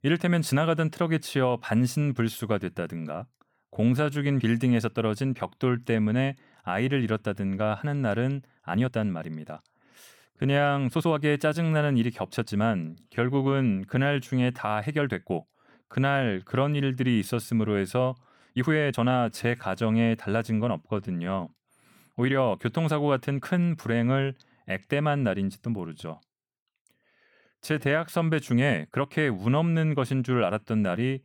이를테면 지나가던 트럭에 치여 반신불수가 됐다든가 공사 중인 빌딩에서 떨어진 벽돌 때문에 아이를 잃었다든가 하는 날은 아니었단 말입니다. 그냥 소소하게 짜증나는 일이 겹쳤지만 결국은 그날 중에 다 해결됐고 그날 그런 일들이 있었으므로 해서 이후에 저나 제 가정에 달라진 건 없거든요. 오히려 교통사고 같은 큰 불행을 액대만 날인지도 모르죠. 제 대학 선배 중에 그렇게 운 없는 것인 줄 알았던 날이